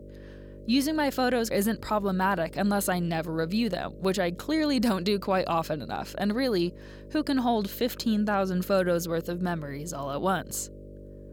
Using my photos isn't problematic unless I never review them, which I clearly don't do quite often enough, and really, who can hold fifteen thousand photos worth of memories all at once?